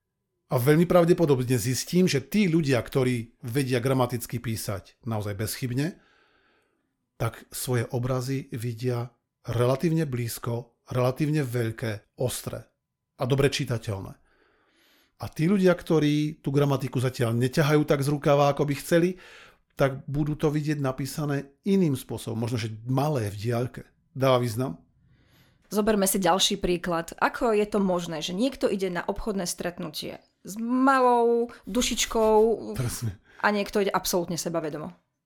A veľmi pravdepodobne zistím, že tí ľudia, ktorí vedia gramaticky písať naozaj bezchybne, tak svoje obrazy vidia relatívne blízko, relatívne veľké, ostré a dobre čítateľné. A tí ľudia, ktorí tú gramatiku zatiaľ neťahajú tak z rukava, ako by chceli, tak budú to vidieť napísané iným spôsobom. Možno, že malé v diálke. Dáva význam? Zoberme si ďalší príklad. Ako je to možné, že niekto ide na obchodné stretnutie s malou dušičkou Presne. a niekto ide absolútne sebavedomo?